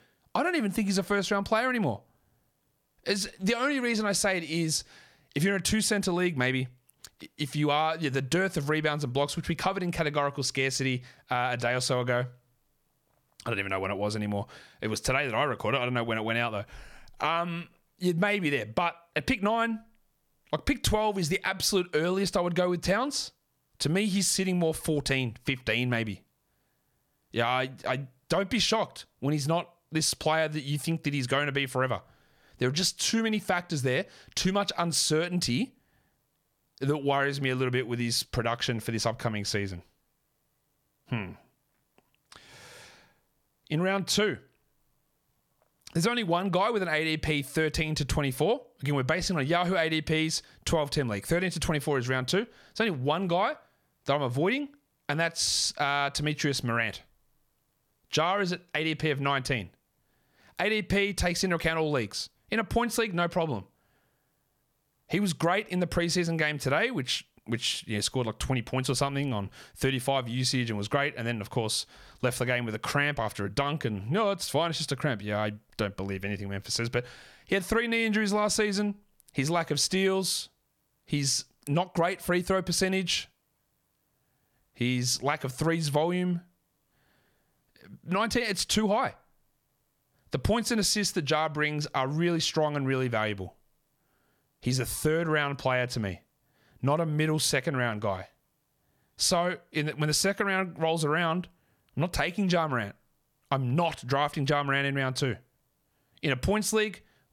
I don't even think he's a first round player anymore. Is the only reason I say it is. If you're in a two center league, maybe if you are, yeah, the dearth of rebounds and blocks which we covered in categorical scarcity uh, a day or so ago. I don't even know when it was anymore. It was today that I recorded, I don't know when it went out though. Um you'd be there, but at pick 9, like pick 12 is the absolute earliest I would go with Towns. To me he's sitting more 14, 15 maybe. Yeah, I, I don't be shocked when he's not this player that you think that he's going to be forever. There are just too many factors there, too much uncertainty that worries me a little bit with his production for this upcoming season. Hmm. In round two, there's only one guy with an ADP 13 to 24. Again, we're basing on Yahoo ADPs, 12 10 league. 13 to 24 is round two. There's only one guy that I'm avoiding, and that's uh, Demetrius Morant. Jar is at ADP of 19. ADP takes into account all leagues. In a points league, no problem. He was great in the preseason game today, which which yeah, scored like twenty points or something on thirty five usage and was great. And then, of course, left the game with a cramp after a dunk. And no, oh, it's fine. It's just a cramp. Yeah, I don't believe anything Memphis says. But he had three knee injuries last season. His lack of steals. His not great free throw percentage. His lack of threes volume. Nineteen. It's too high. The points and assists that Jar brings are really strong and really valuable. He's a third round player to me, not a middle second round guy. So, in the, when the second round rolls around, I'm not taking Jar Morant. I'm not drafting Jar Morant in round two. In a points league,